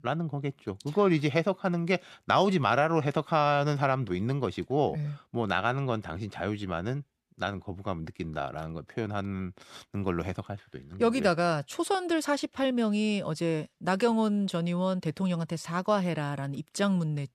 음. 거겠죠. 그걸 이제 해석하는 게 나오지 말아로 해석하는 사람도 있는 것이고 네. 뭐 나가는 건 당신 자유지만은 나는 거부감을 느낀다라는 걸 표현하는 걸로 해석할 수도 있는. 여기다가 거겠죠. 초선들 48명이 어제 나경원 전 의원 대통령한테 사과해라라는 입장문